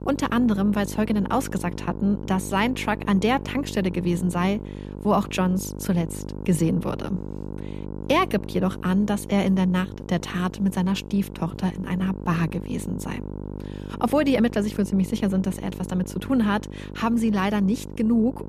unter anderem, weil Zeuginnen ausgesagt hatten, dass sein Truck an der Tankstelle gewesen sei, wo auch Johns zuletzt gesehen wurde. Er gibt jedoch an, dass er in der Nacht der Tat mit seiner Stieftochter in einer Bar gewesen sei. Obwohl die Ermittler sich für ziemlich sicher sind, dass er etwas damit zu tun hat, haben sie leider nicht genug